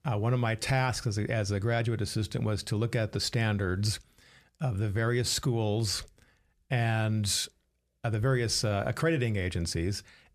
Uh, one of my tasks as a, as a graduate assistant was to look at the standards of the various schools and uh, the various uh, accrediting agencies